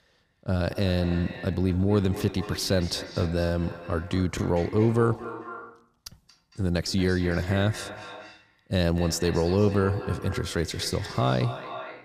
Uh, and I believe more than 50% of them are due to roll over in the next year, year and a half. And once they roll over, if interest rates are still high, uh,